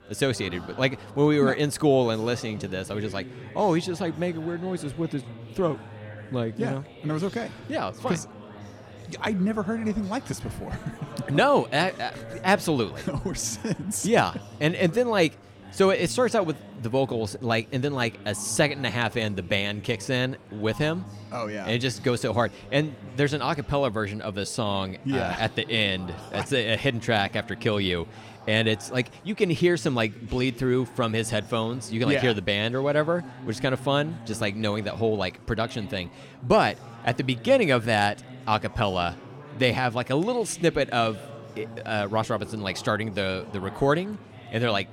associated with like when we were no. in school and listening to this, I was just like, oh, he's just like making weird noises with his throat. Like yeah, you know. and it was okay. Yeah, it was fun. I'd never heard anything like this before. no, a- a- absolutely. No since yeah, and and then like so it starts out with the vocals, like and then like a second and a half in the band kicks in with him. Oh, yeah. And it just goes so hard. And there's an acapella version of this song yeah. uh, at the end. It's a, a hidden track after Kill You. And it's like, you can hear some like bleed through from his headphones. You can like yeah. hear the band or whatever, which is kind of fun, just like knowing that whole like production thing. But at the beginning of that acapella, they have like a little snippet of uh, Ross Robinson like starting the the recording and they're like